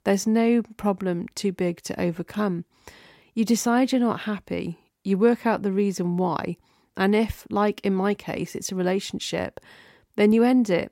There's no problem too big to overcome. You decide you're not happy, you work out the reason why, and if, like in my case, it's a relationship, then you end it.